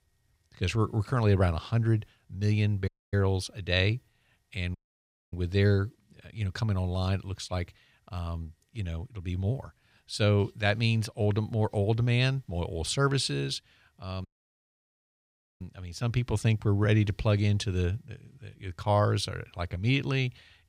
because we're, we're currently around 100 million barrels a day and with their you know coming online it looks like um you know it'll be more so that means old, more old demand, more oil services. Um, I mean, some people think we're ready to plug into the, the, the cars or like immediately